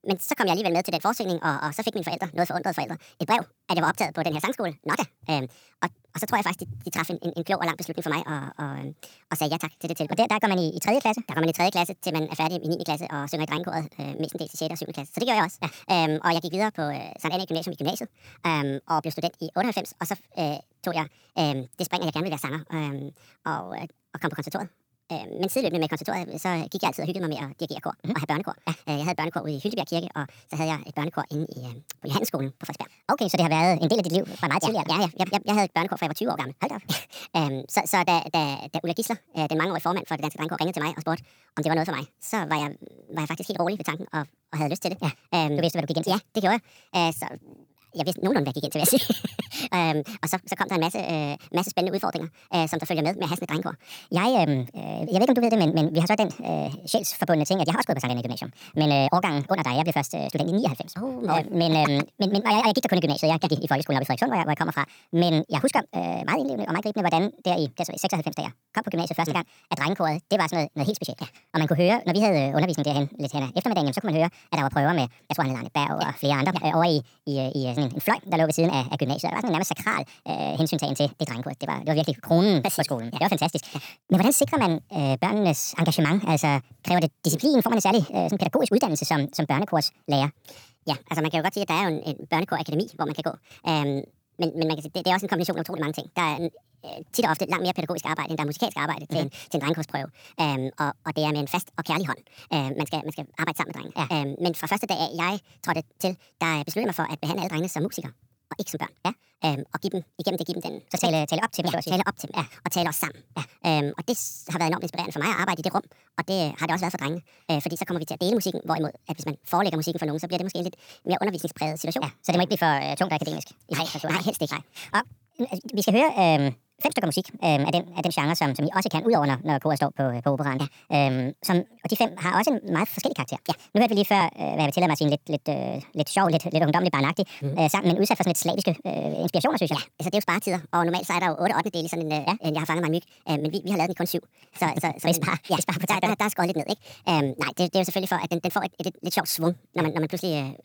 men så kom jeg alligevel med til den forskning, og, og så fik mine forældre, noget forundrede forældre, et brev, at jeg var optaget på den her sangskole. Noget øhm, og, og så tror jeg faktisk, at de, de træffede en, en, en klog og lang beslutning for mig. Og, og, øhm, og sagde ja tak til det tilbud. Og der, der går man i, i 3. klasse? Der går man i 3. klasse, til man er færdig i 9. klasse og synger i drengekoret øh, mestendels i 6. og 7. klasse. Så det gjorde jeg også. Ja. Øhm, og jeg gik videre på øh, St. Anne gymnasium i gymnasiet øh, og blev student i 98. Og så øh, tog jeg øh, det spring, at jeg gerne ville være sanger øh, og, øh, og kom på konservatoriet. Men sideløbende med konsultoret, så gik jeg altid og hyggede mig med at dirigere kor mm-hmm. og have børnekor. Ja. Jeg havde et børnekor ude i Hyldebjerg Kirke, og så havde jeg et børnekor inde i, på Johannesskolen på Frederiksberg. Okay, så det har været en del af dit liv fra meget tydeligt? alder. Ja, eller? ja, ja. Jeg, jeg, jeg havde et børnekor, for jeg var 20 år gammel. Hold op. Ja. Så, så da op. Da, så da Ulla Gisler, den mangeårige formand for det danske drengkor, ringede til mig og spurgte, om det var noget for mig, så var jeg var jeg faktisk helt rolig ved tanken og og havde lyst til det. Ja, øhm, du vidste, hvad du gik ind til. Ja, det gjorde jeg. Øh, så jeg vidste nogenlunde, hvad jeg gik ind til, vil jeg sige. øhm, og så, så kom der en masse, øh, masse spændende udfordringer, øh, som der følger med med at have sådan et drengård. Jeg, øh, jeg ved ikke, om du ved det, men, men vi har så den øh, sjælsforbundne ting, at jeg har også gået på Sankt Længe gymnasium. Men øh, årgangen under dig, jeg blev først øh, student i 99. Åh, oh, øh, men, øh, men, men, men og, jeg, og jeg gik der kun i gymnasiet. Jeg gik ja. i, i folkeskolen op i Frederikshund, hvor jeg, hvor jeg kommer fra. Men jeg husker øh, meget indlevende og meget gribende, hvordan der i der så 96 dage, jeg kom på gymnasiet første mm. gang, at drengekoret, det var sådan noget, noget helt specielt. Ja. Og man kunne høre, når vi havde undervisning derhen lidt hen ad eftermiddagen, jamen, så kunne man høre, at der var prøver med, jeg tror han hedder Arne Berg og, ja. og flere andre ja. øh, over i i, i sådan en, en fløj, der lå ved siden af, af gymnasiet. Og der var sådan en nærmest sakral øh, hensyntagen til det drengkort. Det var, det var virkelig kronen Fæcis. på skolen. Ja. Det var fantastisk. Ja. Men hvordan sikrer man øh, børnenes engagement? Altså kræver det disciplin? Får man en særlig øh, sådan pædagogisk uddannelse som, som lærer? Ja, altså man kan jo godt sige, at der er jo en, en akademi, hvor man kan gå Æm men, men man kan sige det, det er også en kombination af utrolig mange ting. Der er n, tit og ofte langt mere pædagogisk arbejde, end der er musikalsk arbejde uh-huh. til en, til en drengkorsprøve. Øhm, og, og det er med en fast og kærlig hånd, øhm, man, skal, man skal arbejde sammen med drengene. Ja. Øhm, men fra første dag af, jeg trådte til, der besluttede mig for at behandle alle drengene som musikere og ikke som børn. Ja. Øhm, og give dem igennem det give dem den. Så tale op til dem, så at Tale op til dem, ja, så at sige. Tale op til dem ja. Og tale os sammen. Ja. Øhm, og det har været enormt inspirerende for mig at arbejde i det rum, og det øh, har det også været for drengene. Øh, fordi så kommer vi til at dele musikken, hvorimod at hvis man forelægger musikken for nogen, så bliver det måske en lidt mere undervisningspræget situation. Ja. Så det må ikke blive for øh, tungt og akademisk i hele nej, nej, helst ikke. Nej. Og altså, vi skal høre. Øh, Fem stykker musik øh, er, den, er den genre, som, som I også kan, udover når, når koret står på, på operaren. Ja. Øh, og de fem har også en meget forskellig karakter. Ja. Nu hørte vi lige før, øh, hvad jeg vil tillade mig at sige, en lidt, lidt, øh, lidt sjov, lidt, lidt og ungdomlig, barnagtig mm-hmm. øh, sang, men udsat for sådan lidt slaviske øh, inspirationer, synes jeg. Ja, altså det er jo sparetider. Og normalt så er der jo otte åttende dele sådan en, øh, ja. en Jeg har fanget mig en myg. Øh, men vi, vi har lavet den i kun syv. Så så, så sparer på tiden. Ja, ispare der er skåret lidt ned, ikke? Øhm, nej, det, det er jo selvfølgelig for, at den, den får et, et lidt, lidt sjovt svung, når, ja. man, når man pludselig